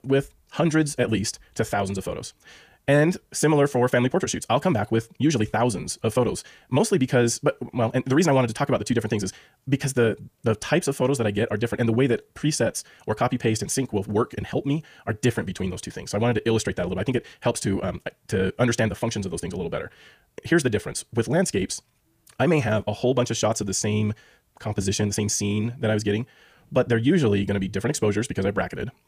with hundreds at least. To thousands of photos. And similar for family portrait shoots. I'll come back with usually thousands of photos, mostly because, but well, and the reason I wanted to talk about the two different things is because the the types of photos that I get are different, and the way that presets or copy, paste, and sync will work and help me are different between those two things. So I wanted to illustrate that a little bit. I think it helps to. Um, I, to understand the functions of those things a little better, here's the difference. With landscapes, I may have a whole bunch of shots of the same composition, the same scene that I was getting, but they're usually gonna be different exposures because I bracketed,